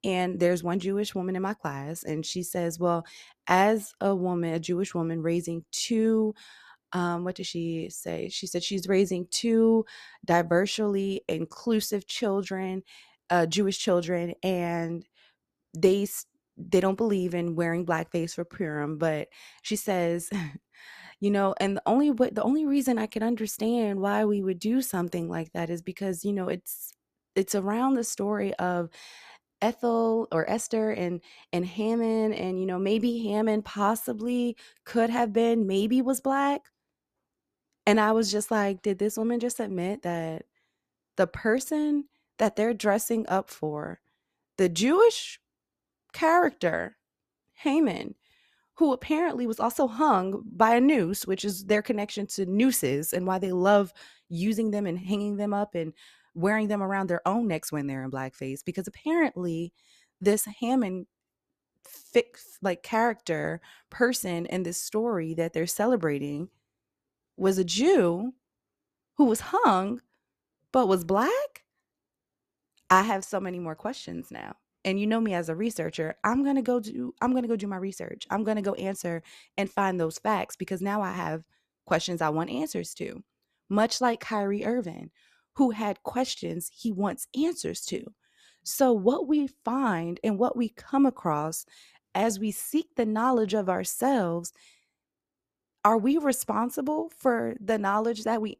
and there's one jewish woman in my class and she says well as a woman a jewish woman raising two um what does she say she said she's raising two diversely inclusive children uh jewish children and they they don't believe in wearing blackface for Purim but she says you know and the only the only reason i could understand why we would do something like that is because you know it's it's around the story of ethel or esther and and haman and you know maybe haman possibly could have been maybe was black and i was just like did this woman just admit that the person that they're dressing up for the jewish character haman who apparently was also hung by a noose, which is their connection to nooses and why they love using them and hanging them up and wearing them around their own necks when they're in blackface. Because apparently, this Hammond fix-like character person in this story that they're celebrating was a Jew who was hung, but was black. I have so many more questions now. And you know me as a researcher, I'm gonna go do, I'm gonna go do my research. I'm gonna go answer and find those facts because now I have questions I want answers to, much like Kyrie Irvin, who had questions he wants answers to. So what we find and what we come across as we seek the knowledge of ourselves, are we responsible for the knowledge that we